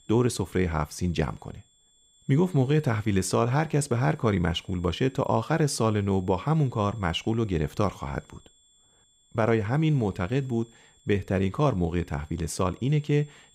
دور سفره هفسین جمع کنه می گفت موقع تحویل سال هر کس به هر کاری مشغول باشه تا آخر سال نو با همون کار مشغول و گرفتار خواهد بود. برای همین معتقد بود بهترین کار موقع تحویل سال اینه